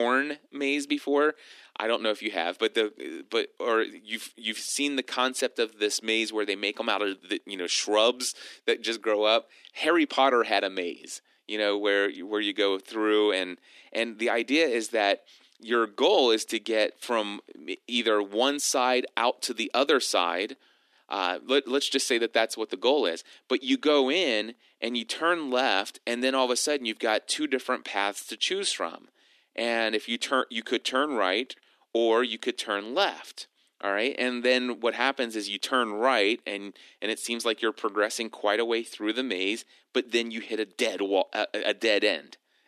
maze before. I don't know if you have, but the but or you've you've seen the concept of this maze where they make them out of the, you know shrubs that just grow up. Harry Potter had a maze, you know, where you, where you go through and and the idea is that your goal is to get from either one side out to the other side. Uh, let, let's just say that that's what the goal is. But you go in and you turn left, and then all of a sudden you've got two different paths to choose from, and if you turn, you could turn right or you could turn left. All right? And then what happens is you turn right and and it seems like you're progressing quite a way through the maze, but then you hit a dead wall a dead end.